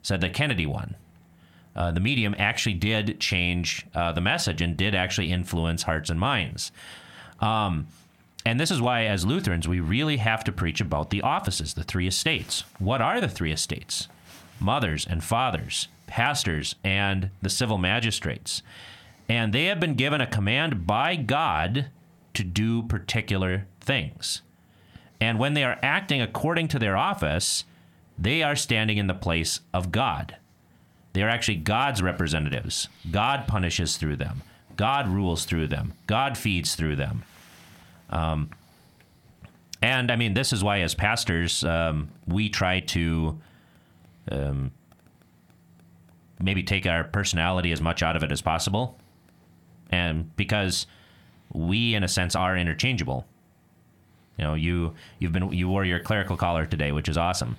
said that Kennedy won. Uh, the medium actually did change uh, the message and did actually influence hearts and minds. Um, and this is why, as Lutherans, we really have to preach about the offices, the three estates. What are the three estates? Mothers and fathers, pastors, and the civil magistrates. And they have been given a command by God to do particular things. And when they are acting according to their office, they are standing in the place of God. They are actually God's representatives. God punishes through them. God rules through them. God feeds through them. Um, and I mean, this is why, as pastors, um, we try to um, maybe take our personality as much out of it as possible. And because we, in a sense, are interchangeable. You know, you—you've been—you wore your clerical collar today, which is awesome.